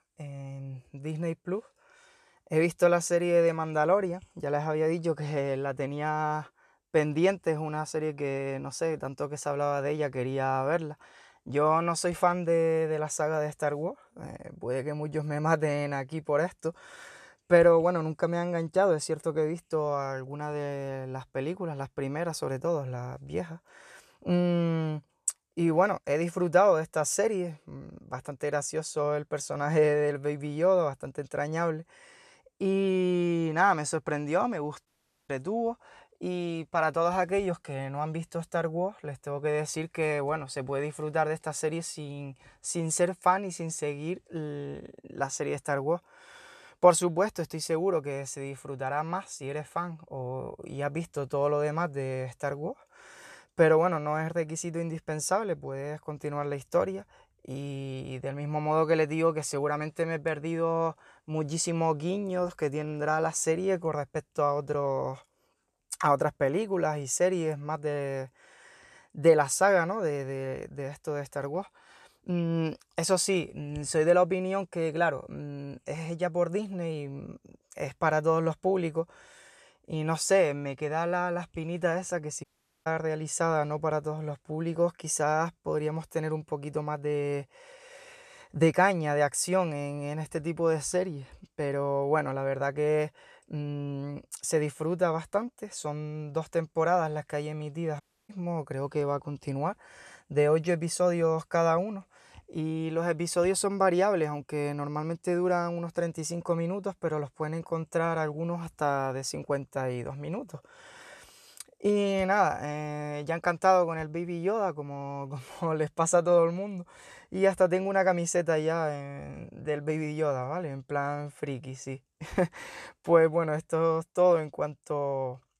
en Disney Plus. He visto la serie de Mandalorian. ya les había dicho que la tenía pendiente es una serie que no sé tanto que se hablaba de ella quería verla yo no soy fan de, de la saga de Star Wars eh, puede que muchos me maten aquí por esto pero bueno nunca me ha enganchado es cierto que he visto algunas de las películas las primeras sobre todo las viejas um, y bueno he disfrutado de esta serie bastante gracioso el personaje del baby Yoda, bastante entrañable y nada me sorprendió me gustó entretuvo y para todos aquellos que no han visto Star Wars, les tengo que decir que, bueno, se puede disfrutar de esta serie sin, sin ser fan y sin seguir la serie Star Wars. Por supuesto, estoy seguro que se disfrutará más si eres fan o y has visto todo lo demás de Star Wars. Pero bueno, no es requisito indispensable, puedes continuar la historia. Y del mismo modo que les digo que seguramente me he perdido muchísimos guiños que tendrá la serie con respecto a otros a otras películas y series más de, de la saga, ¿no? De, de, de esto de Star Wars. Eso sí, soy de la opinión que, claro, es ella por Disney, es para todos los públicos, y no sé, me queda la, la espinita esa, que si realizada no para todos los públicos, quizás podríamos tener un poquito más de, de caña, de acción en, en este tipo de series, pero bueno, la verdad que se disfruta bastante, son dos temporadas las que hay emitidas ahora mismo, creo que va a continuar, de 8 episodios cada uno y los episodios son variables, aunque normalmente duran unos 35 minutos, pero los pueden encontrar algunos hasta de 52 minutos. Y nada, eh, ya he encantado con el Baby Yoda, como, como les pasa a todo el mundo. Y hasta tengo una camiseta ya en, del Baby Yoda, ¿vale? En plan friki, sí. Pues bueno, esto es todo en cuanto,